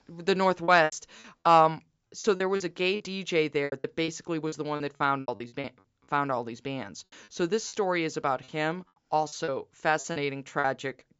The Northwest. Um, so there was a gay DJ there that basically was the one that found all these bands found all these bands. So this story is about him, also fascinating tragic,